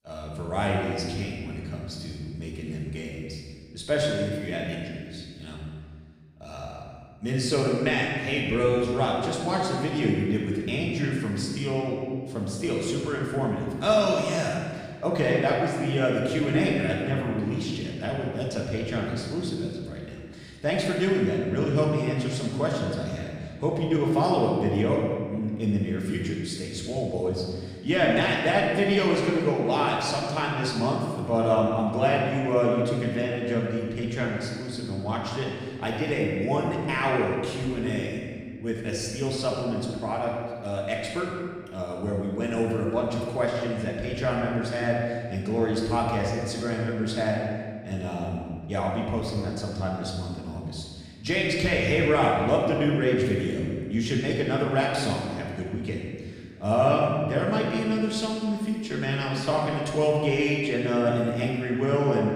uh, variety is king when it comes to making them gains, especially if you have injuries, you know. Uh, Minnesota Matt, hey bros, Rob, just watch the video you did with Andrew from Steel from Steel, super informative. Oh yeah, okay, that was the uh, the Q and A that I've never released yet. That was that's a Patreon exclusive as of right now. Thanks for doing that; it really helped me answer some questions I had. Hope you do a follow up video. In the near future, stay swole, boys. Yeah, Matt, that video is going to go live sometime this month. But um, I'm glad you uh, you took advantage of the Patreon exclusive and watched it. I did a one hour Q and A with a Steel Supplements product uh, expert, uh, where we went over a bunch of questions that Patreon members had and Glorious Podcast Instagram members had. And, um, yeah, I'll be posting that sometime this month in August, James K. Hey, Rob, love the new rage video. You should make another rap song. Have a good weekend. Um, there might be another song in the future, man. I was talking to 12 gauge and, uh, an angry will, and